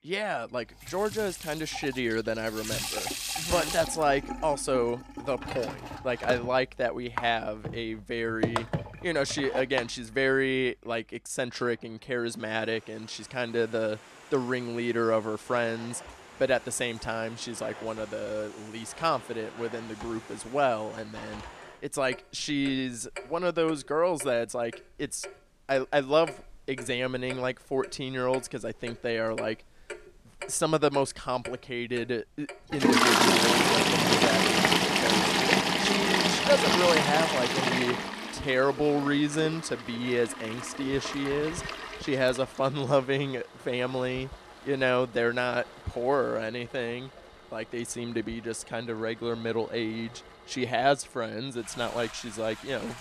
yeah, like Georgia is kinda shittier than I remember. Mm-hmm. but that's like also the point like i like that we have a very you know she again she's very like eccentric and charismatic and she's kind of the the ringleader of her friends but at the same time she's like one of the least confident within the group as well and then it's like she's one of those girls that's it's like it's I, I love examining like 14 year olds because i think they are like some of the most complicated individuals like when you're that age because she she doesn't really have like any terrible reason to be as angsty as she is. She has a fun loving family, you know, they're not poor or anything. Like they seem to be just kind of regular middle age. She has friends. It's not like she's like, you know,